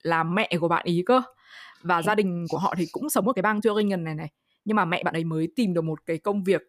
là mẹ của bạn ý cơ Và gia đình của họ thì cũng sống ở cái bang Thuringen này này Nhưng mà mẹ bạn ấy mới tìm được một cái công việc